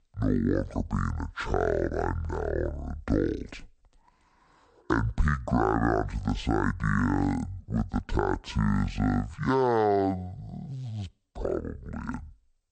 no longer being a child. I'm now an adult. And Pete grabbing onto this idea with the tattoos of, yeah, this is probably a